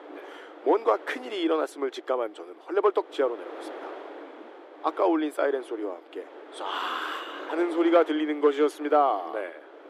네. 뭔가 큰 일이 일어났음을 직감한 저는 헐레벌떡 지하로 내려갔습니다. 음. 아까 울린 사이렌 소리와 함께 쏴 하는 소리가 들리는 것이었습니다.